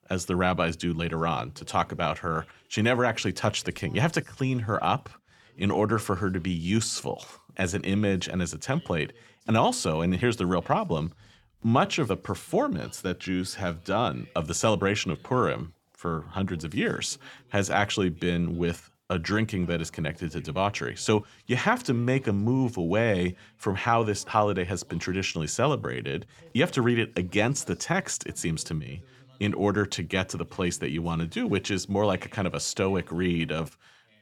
as the rabbis do later on, to talk about her. She never actually touched the king. You have to clean her up in order for her to be useful as an image and as a template. And also, and here's the real problem much of the performance that Jews have done of the celebration of purim for hundreds of years has actually been with a drinking that is connected to debauchery so you have to make a move away from how this holiday has been traditionally celebrated you have to read it against the text it seems to me in order to get to the place that you want to do which is more like a kind of a stoic read of